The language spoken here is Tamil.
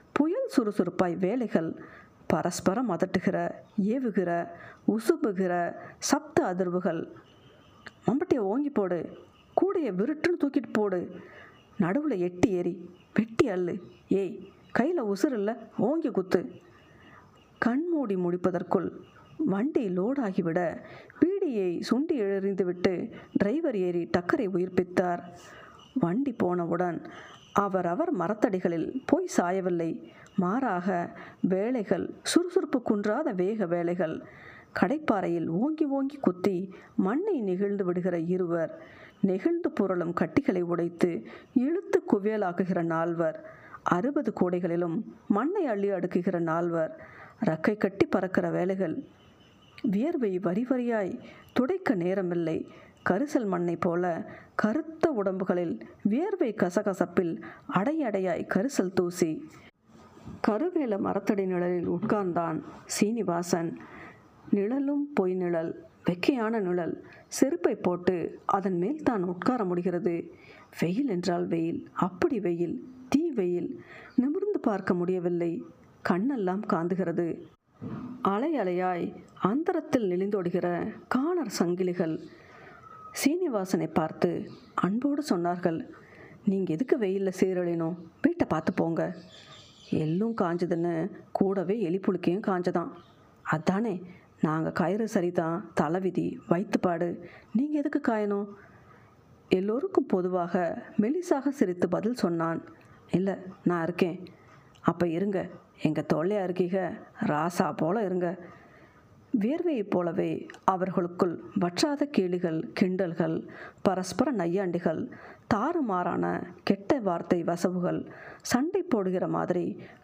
புயல் சுறுசுறுப்பாய் வேலைகள் பரஸ்பரம் அதட்டுகிற ஏவுகிற உசுப்புகிற சப்த அதிர்வுகள் மம்பட்டிய ஓங்கி போடு கூடைய விருட்டுன்னு தூக்கிட்டு போடு நடுவில் எட்டி ஏறி வெட்டி அல்லு ஏய் கையில் உசுறுல்ல ஓங்கி குத்து கண்மூடி முடிப்பதற்குள் வண்டி லோடாகிவிட பீடியை சுண்டி எறிந்துவிட்டு டிரைவர் ஏறி டக்கரை உயிர்ப்பித்தார் வண்டி போனவுடன் அவரவர் மரத்தடிகளில் போய் சாயவில்லை மாறாக வேலைகள் சுறுசுறுப்பு குன்றாத வேக வேலைகள் கடைப்பாறையில் ஓங்கி ஓங்கி குத்தி மண்ணை நெகிழ்ந்து விடுகிற இருவர் நெகிழ்ந்து புரளும் கட்டிகளை உடைத்து இழுத்து குவியலாக்குகிற நால்வர் அறுபது கோடைகளிலும் மண்ணை அள்ளி அடுக்குகிற நால்வர் ரக்கை கட்டி பறக்கிற வேலைகள் வியர்வை வரி வரியாய் துடைக்க நேரமில்லை கரிசல் மண்ணை போல கருத்த உடம்புகளில் வியர்வை கசகசப்பில் அடையடையாய் கரிசல் தூசி கருவேல மரத்தடி நிழலில் உட்கார்ந்தான் சீனிவாசன் நிழலும் பொய் நிழல் வெக்கையான நிழல் செருப்பை போட்டு அதன் மேல் தான் உட்கார முடிகிறது வெயில் என்றால் வெயில் அப்படி வெயில் தீ வெயில் நிமிர்ந்து பார்க்க முடியவில்லை கண்ணெல்லாம் காந்துகிறது அலை அலையாய் அந்தரத்தில் நெளிந்தோடுகிற காணர் சங்கிலிகள் சீனிவாசனை பார்த்து அன்போடு சொன்னார்கள் நீங்கள் எதுக்கு வெயிலில் சீரழினோ வீட்டை போங்க எல்லும் காஞ்சதுன்னு கூடவே எலிப்புலுக்கியும் காஞ்சதான் அதானே நாங்கள் கயிறு சரிதான் தலை வைத்து பாடு நீங்கள் எதுக்கு காயணும் எல்லோருக்கும் பொதுவாக மெலிசாக சிரித்து பதில் சொன்னான் இல்லை நான் இருக்கேன் அப்போ இருங்க எங்கள் தொல்லை அருகிக ராசா போல இருங்க வேர்வையைப் போலவே அவர்களுக்குள் வற்றாத கேளிகள் கிண்டல்கள் பரஸ்பர நையாண்டிகள் தாறுமாறான கெட்ட வார்த்தை வசவுகள் சண்டை போடுகிற மாதிரி